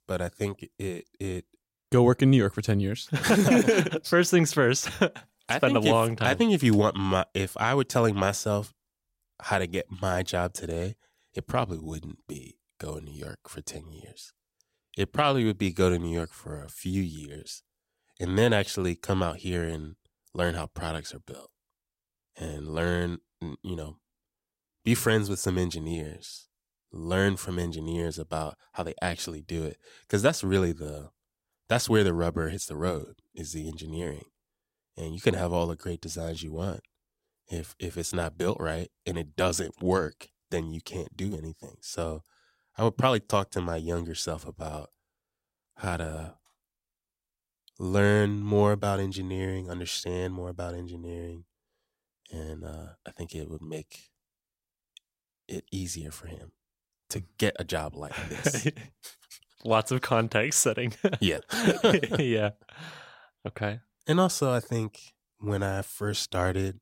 but I think it, it, Go work in New York for ten years. first things first. Spend a if, long time. I think if you want, my, if I were telling myself how to get my job today, it probably wouldn't be go to New York for ten years. It probably would be go to New York for a few years, and then actually come out here and learn how products are built, and learn, you know, be friends with some engineers, learn from engineers about how they actually do it, because that's really the that's where the rubber hits the road is the engineering. And you can have all the great designs you want if if it's not built right and it doesn't work then you can't do anything. So I would probably talk to my younger self about how to learn more about engineering, understand more about engineering and uh I think it would make it easier for him to get a job like this. Lots of context setting. yeah. yeah. Okay. And also I think when I first started,